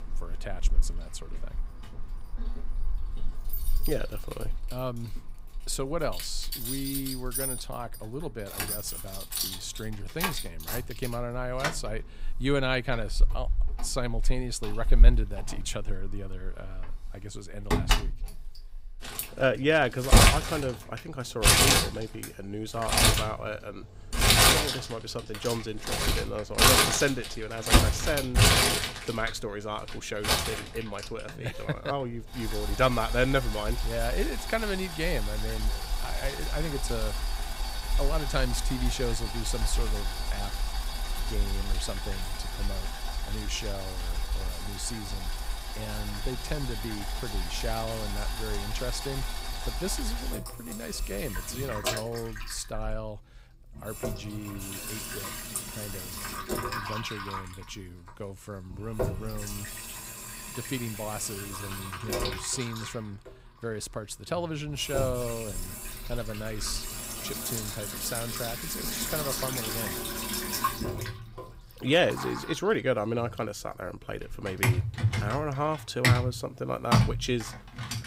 for attachments and that sort of thing. Yeah, definitely. Um so what else we were going to talk a little bit i guess about the stranger things game right that came out on ios I, you and i kind of simultaneously recommended that to each other the other uh, i guess it was end of last week uh, yeah because I, I kind of i think i saw a tweet or maybe a news article about it and i thought oh this might be something john's interested in and so i went to send it to you and as i pressed send the mac stories article showed up in in my twitter feed like, oh you've, you've already done that then, never mind yeah it, it's kind of a neat game i mean I, I i think it's a a lot of times tv shows will do some sort of app game or something to promote a new show or or a new season and they tend to be pretty shallow and not very interesting but this is a really pretty nice game it's you know it's an old style rpg 8-bit kind of Adventure game that you go from room to room, f- defeating bosses, and you know there's scenes from various parts of the television show, and kind of a nice chiptune type of soundtrack. It's it's just kind of a fun little game. Yeah, it's it's really good. I mean, I kind of sat there and played it for maybe an hour and a half, two hours, something like that. Which is